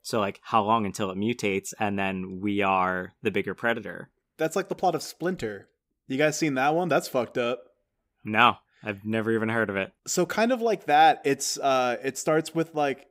So, like, how long until it mutates and then we are the bigger predator? That's like the plot of Splinter. You guys seen that one? That's fucked up. No. I've never even heard of it. So, kind of like that, it's uh, it starts with like,